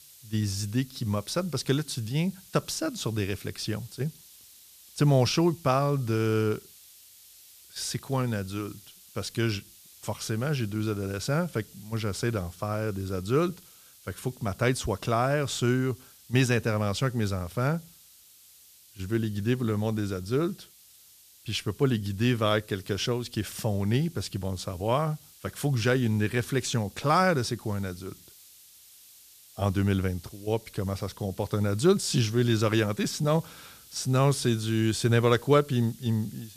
des idées qui m'obsèdent, parce que là, tu viens, t'obsèdes sur des réflexions, tu sais. Tu sais mon show, il parle de... C'est quoi un adulte? Parce que je, forcément, j'ai deux adolescents, fait que moi, j'essaie d'en faire des adultes. Fait qu'il faut que ma tête soit claire sur mes interventions avec mes enfants. Je veux les guider pour le monde des adultes. Puis je ne peux pas les guider vers quelque chose qui est fondé parce qu'ils vont le savoir. Fait qu'il faut que j'aille une réflexion claire de c'est quoi un adulte en 2023, puis comment ça se comporte un adulte si je veux les orienter. Sinon, sinon c'est du c'est n'importe quoi, puis